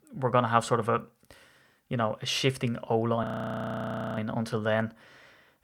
we're gonna have sort of a you know a shifting O-line until then.